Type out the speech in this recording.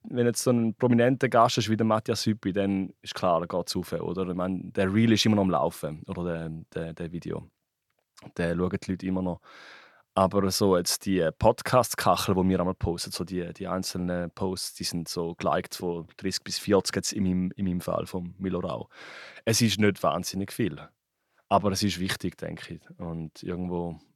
Wenn jetzt so ein prominenter Gast ist wie der Matthias Hüppi, dann ist klar, er geht zu viel. der Real ist immer noch am laufen oder der, der, der Video. Der schauen die Leute immer noch. Aber so jetzt die Podcast-Kacheln, wo wir einmal posten, so die, die einzelnen Posts, die sind so geliked von 30 bis 40. Jetzt in meinem, in meinem Fall vom Milorau. Es ist nicht wahnsinnig viel. Aber es ist wichtig, denke ich, und irgendwo,